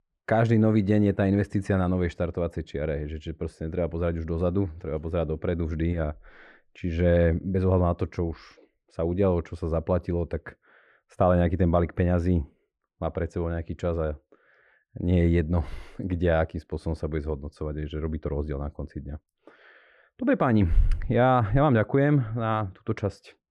každý nový deň je tá investícia na novej štartovacej čiare, že, že treba netreba pozerať už dozadu, treba pozerať dopredu vždy a čiže bez ohľadu na to, čo už sa udialo, čo sa zaplatilo, tak stále nejaký ten balík peňazí má pred sebou nejaký čas a nie je jedno, kde a akým spôsobom sa bude zhodnocovať, že robí to rozdiel na konci dňa. Dobre páni, ja, ja vám ďakujem na túto časť.